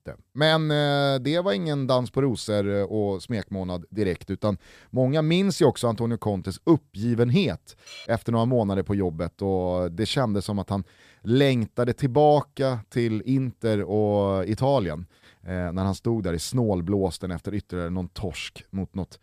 Men det var ingen dans på rosor och smekmånad direkt utan många minns ju också Antonio Contes uppgivenhet efter några månader på jobbet och det kändes som att han längtade tillbaka till Inter och Italien när han stod där i snålblåsten efter ytterligare någon torsk mot något